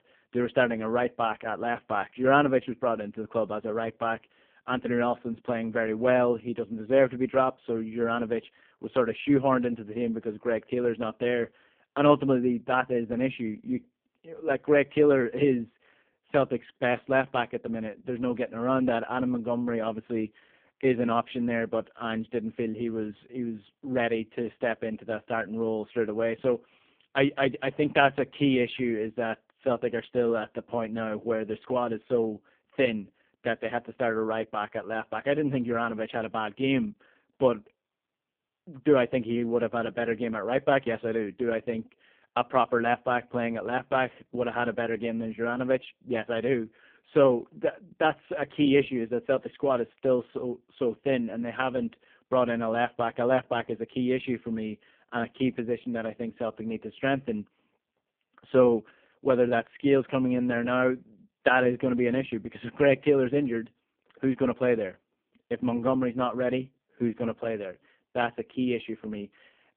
they were starting a right back at left back juranovic was brought into the club as a right back Anthony Ralson's playing very well. He doesn't deserve to be dropped. So Juranovic was sort of shoehorned into the team because Greg Taylor's not there. And ultimately that is an issue. You like Greg Taylor is Celtic's best left back at the minute. There's no getting around that. Adam Montgomery obviously is an option there, but Ange didn't feel he was he was ready to step into that starting role straight away. So I I, I think that's a key issue, is that Celtic are still at the point now where their squad is so thin. That they had to start a right back at left back. I didn't think Juranovic had a bad game, but do I think he would have had a better game at right back? Yes, I do. Do I think a proper left back playing at left back would have had a better game than Juranovic? Yes, I do. So that that's a key issue is that Celtic squad is still so so thin, and they haven't brought in a left back. A left back is a key issue for me and a key position that I think Celtic need to strengthen. So whether that scales coming in there now. That is going to be an issue because if Greg Taylor's injured, who's going to play there? If Montgomery's not ready, who's going to play there? That's a key issue for me.